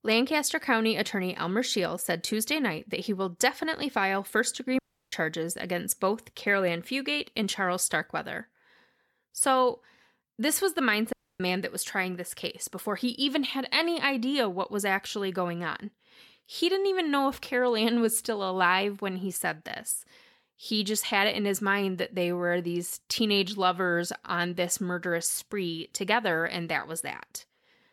Lancaster County Attorney Elmer Shiel said Tuesday night that he will definitely file first degree charges against both Carol Ann Fugate and Charles Starkweather. So, this was the mindset man that was trying this case before he even had any idea what was actually going on. He didn't even know if Carol Ann was still alive when he said this. He just had it in his mind that they were these teenage lovers on this murderous spree together, and that was that.